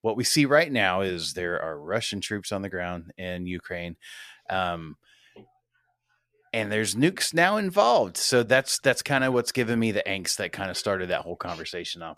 what we see right now is there are Russian troops on the ground in Ukraine, um, and there's nukes now involved. So that's that's kind of what's given me the angst that kind of started that whole conversation